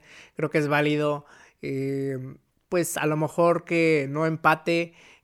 creo que es válido, eh, pues a lo mejor que no empate